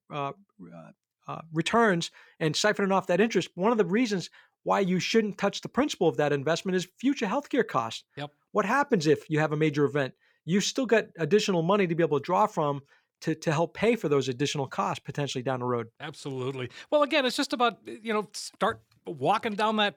uh, uh, returns and siphoning off that interest. One of the reasons why you shouldn't touch the principle of that investment is future healthcare costs. Yep. What happens if you have a major event? you still got additional money to be able to draw from to, to help pay for those additional costs potentially down the road. Absolutely. Well, again, it's just about, you know, start walking down that